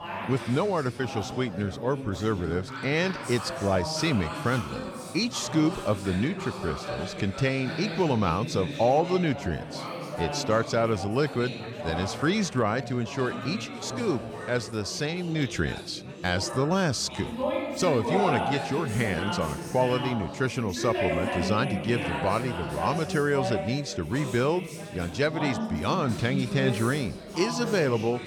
With no artificial sweeteners or preservatives, and it's glycemic friendly. Each scoop of the Nutri-Crystals contains equal amounts of all the nutrients. It starts out as a liquid. Then is freeze-dried to ensure each scoop has the same nutrients as the last scoop. So if you want to get your hands on a quality nutritional supplement designed to give the body the raw materials it needs to rebuild longevity's beyond tangy tangerine is available